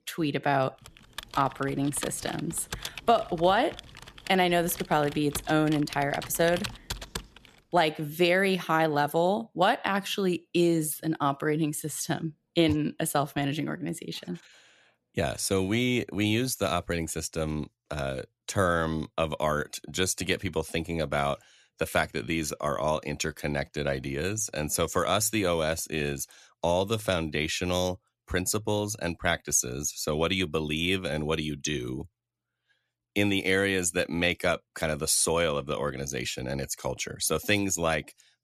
tweet about operating systems. But what, and I know this could probably be its own entire episode, like very high level, what actually is an operating system in a self-managing organization? Yeah, so we we use the operating system uh term of art just to get people thinking about the fact that these are all interconnected ideas. And so for us, the OS is all the foundational principles and practices. So, what do you believe and what do you do in the areas that make up kind of the soil of the organization and its culture? So, things like